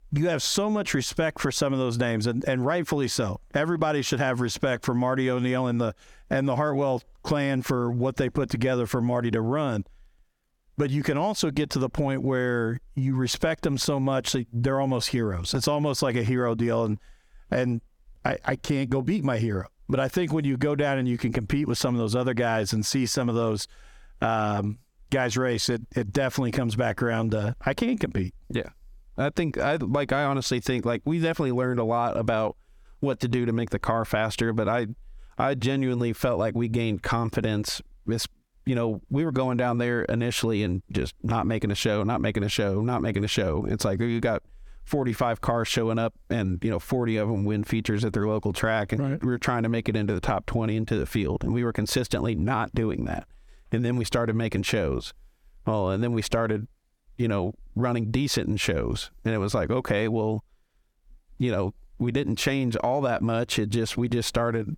you have so much respect for some of those names, and, and rightfully so. Everybody should have respect for Marty O'Neill and the, and the Hartwell clan for what they put together for Marty to run. But you can also get to the point where you respect them so much that they're almost heroes. It's almost like a hero deal. And, and I, I can't go beat my hero. But I think when you go down and you can compete with some of those other guys and see some of those um, guys race, it, it definitely comes back around. To, I can't compete. Yeah, I think I like. I honestly think like we definitely learned a lot about what to do to make the car faster. But I I genuinely felt like we gained confidence. With, you know, we were going down there initially and just not making a show, not making a show, not making a show. It's like you got. 45 cars showing up and you know 40 of them win features at their local track and right. we were trying to make it into the top 20 into the field and we were consistently not doing that. And then we started making shows. Oh, and then we started you know running decent in shows. And it was like, okay, well you know, we didn't change all that much. It just we just started